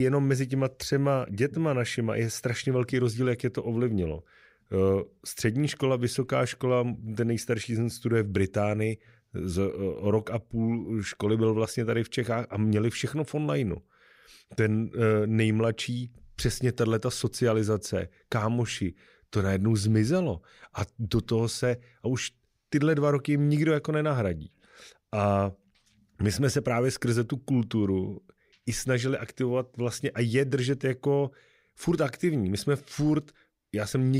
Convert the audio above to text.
jenom mezi těma třema dětma našima je strašně velký rozdíl, jak je to ovlivnilo. Střední škola, vysoká škola, ten nejstarší zem studuje v Británii, z uh, rok a půl školy byl vlastně tady v Čechách a měli všechno v online. Ten uh, nejmladší, přesně tahle socializace, kámoši, to najednou zmizelo. A do toho se, a už tyhle dva roky jim nikdo jako nenahradí. A my jsme se právě skrze tu kulturu i snažili aktivovat vlastně a je držet jako furt aktivní. My jsme furt, já jsem